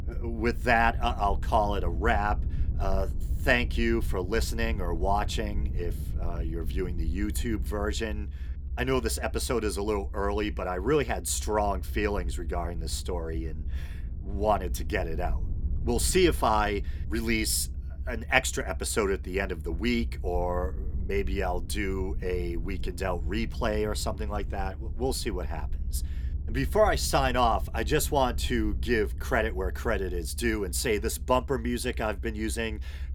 With that, I'll call it a wrap. Uh, Thank you for listening or watching if uh, you're viewing the YouTube version. I know this episode is a little early, but I really had strong feelings regarding this story and wanted to get it out. We'll see if I release an extra episode at the end of the week, or maybe I'll do a weekend out replay or something like that. We'll see what happens. Before I sign off, I just want to give credit where credit is due and say this bumper music I've been using